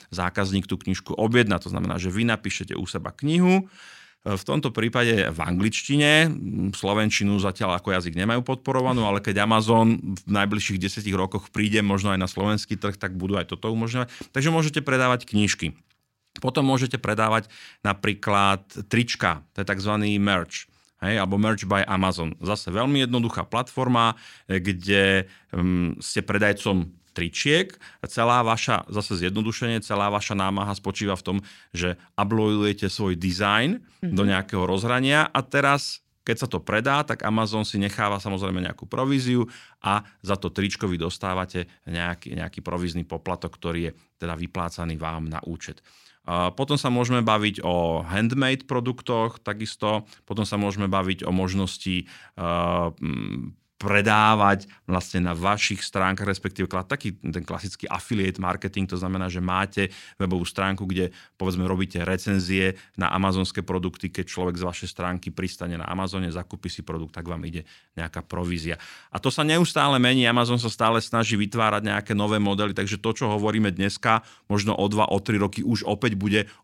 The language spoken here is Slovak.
zákazník tú knižku objedná. To znamená, že vy napíšete u seba knihu v tomto prípade v angličtine, slovenčinu zatiaľ ako jazyk nemajú podporovanú, ale keď Amazon v najbližších desetich rokoch príde možno aj na slovenský trh, tak budú aj toto umožňovať. Takže môžete predávať knižky. Potom môžete predávať napríklad trička, to je tzv. merch. Hej, alebo Merch by Amazon. Zase veľmi jednoduchá platforma, kde ste predajcom Tričiek. Celá vaša zase zjednodušenie, celá vaša námaha spočíva v tom, že uploadujete svoj design mm-hmm. do nejakého rozhrania a teraz, keď sa to predá, tak Amazon si necháva samozrejme nejakú províziu a za to tričko vy dostávate nejaký, nejaký provizný poplatok, ktorý je teda vyplácaný vám na účet. Uh, potom sa môžeme baviť o handmade produktoch takisto, potom sa môžeme baviť o možnosti... Uh, m- predávať vlastne na vašich stránkach, respektíve taký ten klasický affiliate marketing, to znamená, že máte webovú stránku, kde povedzme robíte recenzie na amazonské produkty, keď človek z vašej stránky pristane na Amazone, zakúpi si produkt, tak vám ide nejaká provízia. A to sa neustále mení, Amazon sa stále snaží vytvárať nejaké nové modely, takže to, čo hovoríme dneska, možno o dva, o tri roky už opäť bude